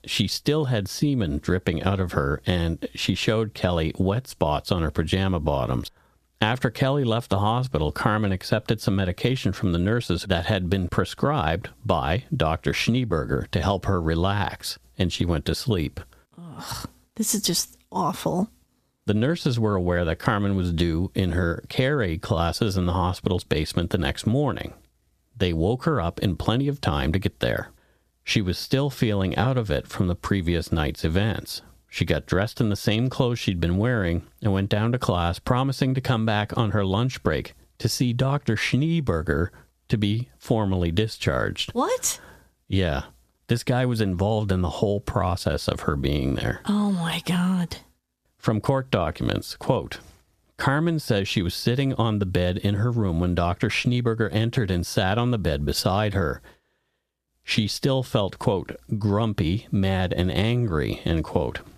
she still had semen dripping out of her, and she showed Kelly wet spots on her pajama bottoms. After Kelly left the hospital, Carmen accepted some medication from the nurses that had been prescribed by Doctor Schneeberger to help her relax, and she went to sleep. Ugh, this is just awful. The nurses were aware that Carmen was due in her care aid classes in the hospital's basement the next morning. They woke her up in plenty of time to get there. She was still feeling out of it from the previous night's events. She got dressed in the same clothes she'd been wearing and went down to class, promising to come back on her lunch break to see Dr. Schneeberger to be formally discharged. What? Yeah, this guy was involved in the whole process of her being there. Oh my God. From court documents, quote, Carmen says she was sitting on the bed in her room when Dr. Schneeberger entered and sat on the bed beside her. She still felt, quote, grumpy, mad, and angry, end quote.